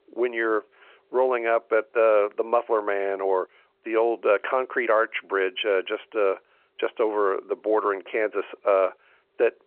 When you're rolling up at uh, the muffler man or the old uh, concrete arch bridge, uh, just uh, just over the border in Kansas, uh, that